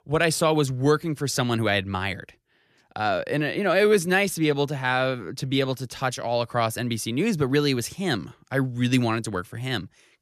what I saw was working for someone who I admired. Uh, and, you know, it was nice to be able to have to be able to touch all across NBC News. But really, it was him. I really wanted to work for him